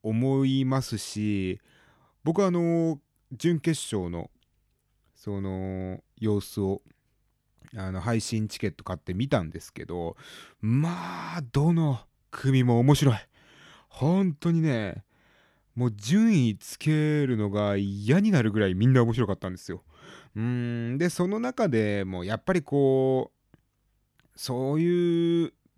思いますし僕はあの準決勝のその様子をあの配信チケット買ってみたんですけどまあどの組も面白い本当にねもう順位つけるのが嫌になるぐらいみんな面白かったんですよ。うんでその中でもうやっぱりこうそういう